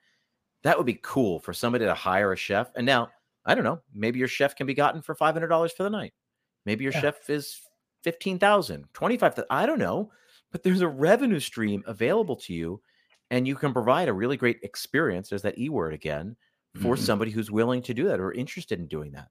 that would be cool for somebody to hire a chef. And now I don't know. Maybe your chef can be gotten for $500 for the night. Maybe your yeah. chef is 15,000, 25, I don't know, but there's a revenue stream available to you and you can provide a really great experience there's that e-word again for mm-hmm. somebody who's willing to do that or interested in doing